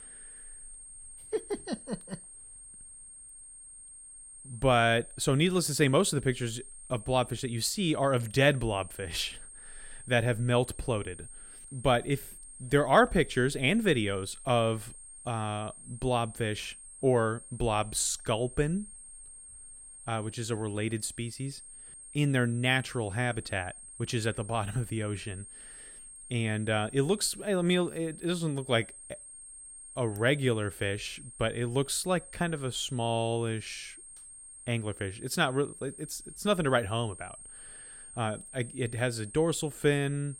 But so, needless to say, most of the pictures of blobfish that you see are of dead blobfish that have melt ploded But if there are pictures and videos of uh, blobfish or blob sculpin, uh, which is a related species, in their natural habitat, which is at the bottom of the ocean, and uh, it looks, I mean, it doesn't look like a regular fish, but it looks like kind of a smallish. Anglerfish. It's not really. It's it's nothing to write home about. Uh, it has a dorsal fin.